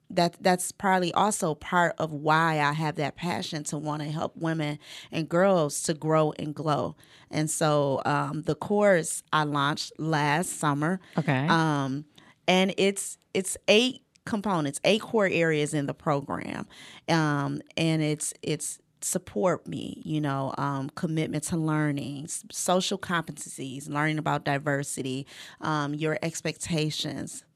That, that's probably also part of why i have that passion to want to help women and girls to grow and glow and so um, the course i launched last summer okay um, and it's it's eight components eight core areas in the program um and it's it's support me you know um, commitment to learning social competencies learning about diversity um, your expectations